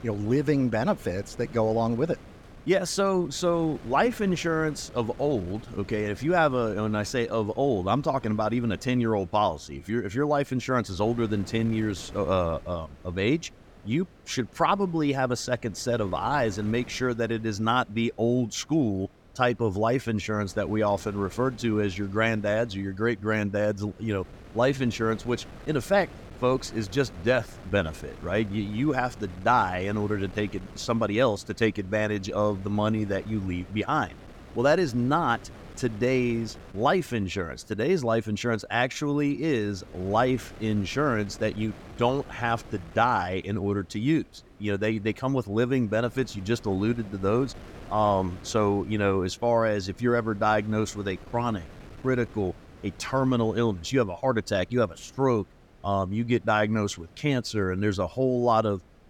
you know, living benefits that go along with it. Yeah. So, so life insurance of old, okay. If you have a, when I say of old, I'm talking about even a 10 year old policy. If you're if your life insurance is older than 10 years uh, uh, of age, you should probably have a second set of eyes and make sure that it is not the old school. Type of life insurance that we often refer to as your granddads or your great granddads, you know, life insurance, which in effect, folks, is just death benefit, right? You, you have to die in order to take it, somebody else to take advantage of the money that you leave behind. Well, that is not today's life insurance. Today's life insurance actually is life insurance that you don't have to die in order to use. You know, they, they come with living benefits. You just alluded to those. Um, so you know as far as if you're ever diagnosed with a chronic a critical a terminal illness you have a heart attack you have a stroke um, you get diagnosed with cancer and there's a whole lot of